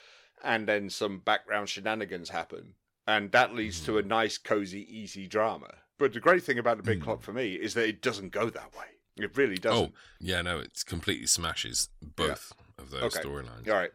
and then some background shenanigans happen. And that leads mm. to a nice, cozy, easy drama. But the great thing about The Big mm. Clock for me is that it doesn't go that way. It really doesn't. Oh, yeah, no, it completely smashes both yeah. of those okay. storylines. All right.